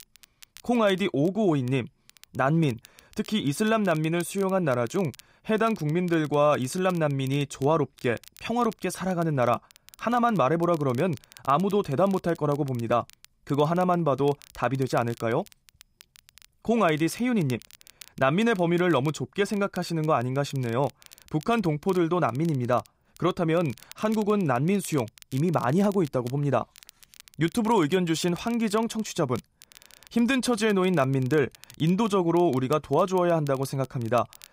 콩 아이디 5952님 난민 특히 이슬람 난민을 수용한 나라 중 해당 국민들과 이슬람 난민이 조화롭게 평화롭게 살아가는 나라 하나만 말해보라 그러면 아무도 대답 못할 거라고 봅니다. 그거 하나만 봐도 답이 되지 않을까요? 콩 아이디 세윤이님 난민의 범위를 너무 좁게 생각하시는 거 아닌가 싶네요. 북한 동포들도 난민입니다. 그렇다면 한국은 난민 수용 이미 많이 하고 있다고 봅니다. 유튜브로 의견 주신 황기정 청취자분 힘든 처지에 놓인 난민들 인도적으로 우리가 도와주어야 한다고 생각합니다.